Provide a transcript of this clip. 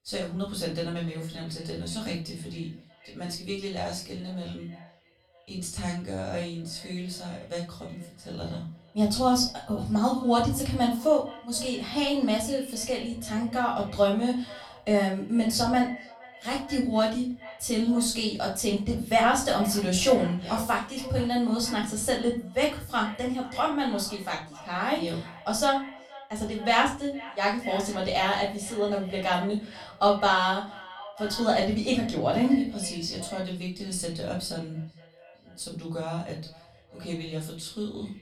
Så jeg 100 den er med mavefornemmelse, den er så rigtig, fordi man skal virkelig lære at skælne mellem ens tanker og ens følelser, hvad kroppen fortæller dig. Men jeg tror også at meget hurtigt, så kan man få, måske have en masse forskellige tanker og drømme, øhm, men så er man rigtig hurtig til måske at tænke det værste om situationen, ja. og faktisk på en eller anden måde snakke sig selv lidt væk fra den her drøm, man måske faktisk har. Ikke? Og så, altså det værste, jeg kan forestille mig, det er, at vi sidder, når vi bliver gamle, og bare fortryder alt det, vi ikke har gjort. Ikke? Det er præcis. Jeg tror, det er vigtigt at sætte det op sådan, som du gør, at... Okay, vil jeg fortryde,